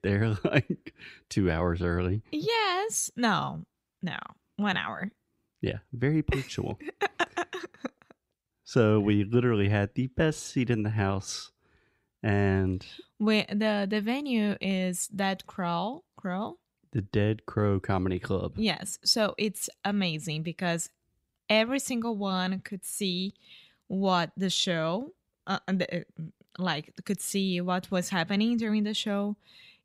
there like two hours early yes no no one hour yeah, very punctual. so we literally had the best seat in the house, and we, the the venue is Dead Crow Crow, the Dead Crow Comedy Club. Yes, so it's amazing because every single one could see what the show, uh, the, like, could see what was happening during the show.